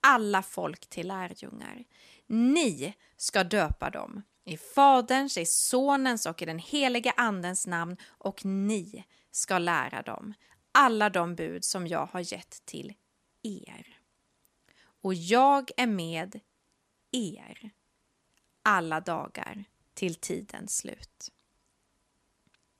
alla folk till lärjungar. Ni ska döpa dem i Faderns, i Sonens och i den heliga Andens namn och ni ska lära dem alla de bud som jag har gett till er. Och jag är med er alla dagar till tidens slut.